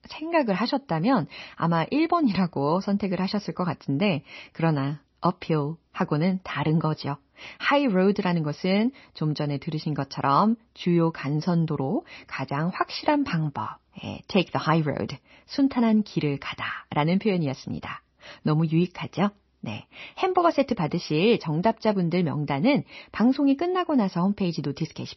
생각을 하셨다면 아마 1번이라고 선택을 하셨을 것 같은데 그러나 uphill 하고는 다른 거죠. 하이로드라는 것은 좀 전에 들으신 것처럼 주요 간선도로 가장 확실한 방법, take the high road, 순탄한 길을 가다 라는 표현이었습니다. 너무 유익하죠? 네. 햄버거 세트 받으실 정답자분들 명단은 방송이 끝나고 나서 홈페이지 노티스